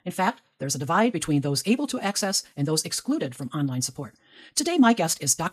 In fact, there is a divide between those able to access and those excluded from online support. Today, my guest is